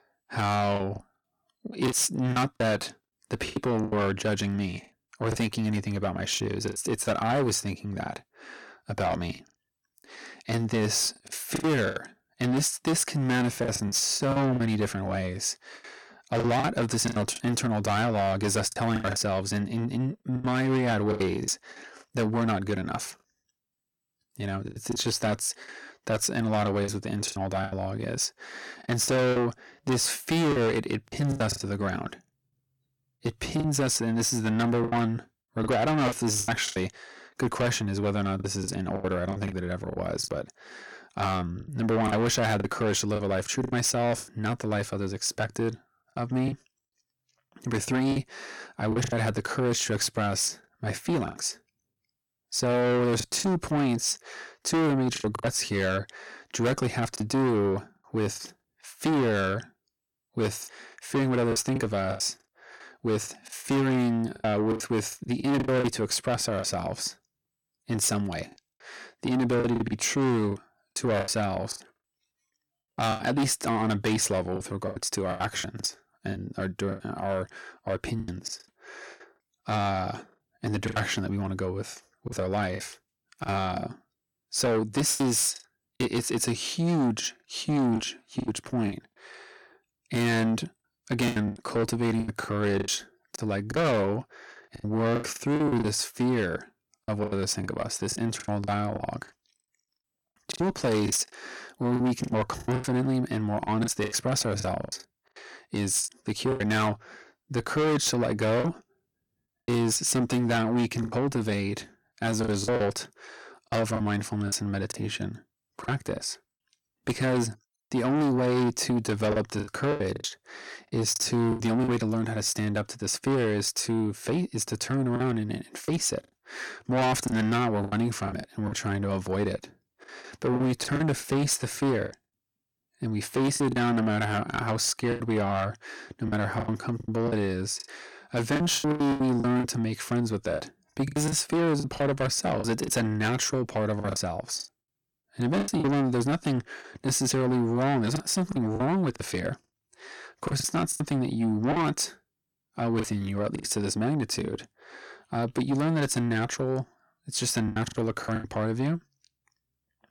How it's not that the people were judging me. Or thinking anything about my shoes it's, its that I was thinking that about me, and this fear—and this—this can manifest in so many different ways. A lot of this internal dialogue is us telling ourselves, in, in, in myriad ways, that we're not good enough. You know, it's—it's it's just that's—that's that's in a lot of ways what the internal dialogue is, and so this fear—it it pins us to the ground. It pins us, and this is the number one regret. I don't know if this is actually a good question, is whether or not this is in order. I don't think that it ever was. But um, number one, I wish I had the courage to live a life true to myself, not the life others expected of me. Number three, I wish I'd had the courage to express my feelings. So there's two points, two of the major regrets here directly have to do with fear, with fearing what others think of us. With fearing uh, with with the inability to express ourselves in some way, the inability to be true to ourselves uh, at least on a base level with regards to our actions and our our our opinions uh, and the direction that we want to go with with our life uh, so this is it, it's it's a huge huge huge point and Again, cultivating the courage to let go and work through this fear of what others think of us, this internal dialogue, to a place where we can more confidently and more honestly express ourselves is the cure. Now, the courage to let go is something that we can cultivate as a result of our mindfulness and meditation practice. Because the only way to develop this courage. Is to the only way to learn how to stand up to this fear is to face, is to turn around and, and face it. More often than not, we're running from it and we're trying to avoid it. But when we turn to face the fear and we face it down no matter how, how scared we are, no matter how uncomfortable it is, eventually we learn to make friends with it. Because this fear is a part of ourselves. It, it's a natural part of ourselves. And eventually you learn that there's nothing necessarily wrong. There's not something wrong with the fear of course it's not something that you want uh, within you or at least to this magnitude uh, but you learn that it's a natural it's just a natural occurring part of you